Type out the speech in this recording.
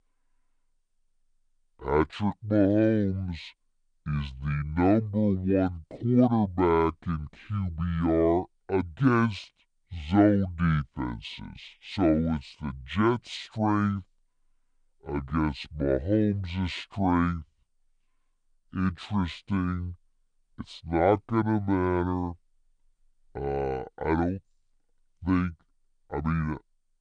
Patrick Mahomes is the number one quarterback in QBR against zone defenses. So it's the Jets' strength. Against Mahomes' strength. Interesting. It's not going to matter. Uh, I don't think, I mean,